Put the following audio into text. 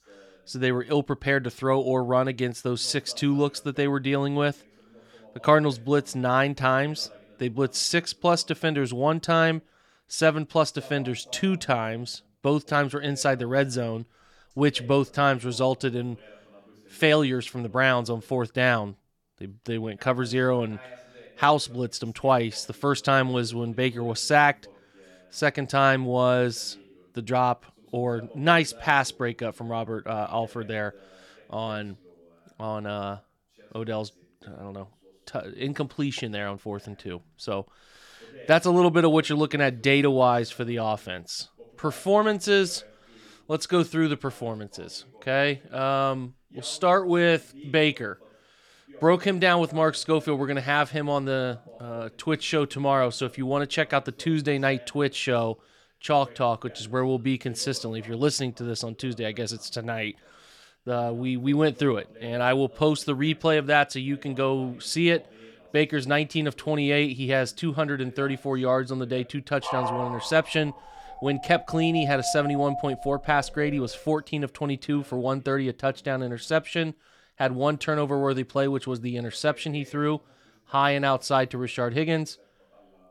so they were ill prepared to throw or run against those six-two looks that they were dealing with. The Cardinals blitzed nine times. They blitzed six plus defenders one time, seven plus defenders two times. Both times were inside the red zone, which both times resulted in failures from the Browns on fourth down. They, they went cover zero and house blitzed them twice. The first time was when Baker was sacked, second time was the drop or nice pass breakup from Robert uh, Alford there on, on uh, Odell's, I don't know. Incompletion there on fourth and two. So that's a little bit of what you're looking at data wise for the offense. Performances, let's go through the performances. Okay. Um, we'll start with Baker. Broke him down with Mark Schofield. We're going to have him on the uh, Twitch show tomorrow. So if you want to check out the Tuesday night Twitch show, Chalk Talk, which is where we'll be consistently, if you're listening to this on Tuesday, I guess it's tonight. Uh, we, we went through it, and I will post the replay of that so you can go see it. Baker's 19 of 28. He has 234 yards on the day, two touchdowns, one interception. When kept clean, he had a 71.4 pass grade. He was 14 of 22 for 130, a touchdown interception. Had one turnover worthy play, which was the interception he threw high and outside to Richard Higgins.